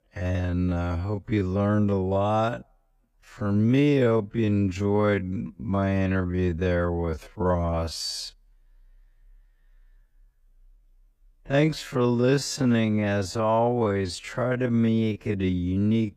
And I uh, hope you learned a lot from me. I hope you enjoyed my interview there with Ross. Thanks for listening. As always, try to make it a